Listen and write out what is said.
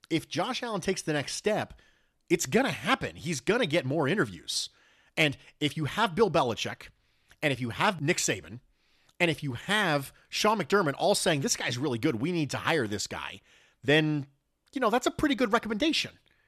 If Josh Allen takes the next step, it's going to happen. He's going to get more interviews. And if you have Bill Belichick and if you have Nick Saban, and if you have Sean McDermott all saying, this guy's really good, we need to hire this guy, then, you know, that's a pretty good recommendation.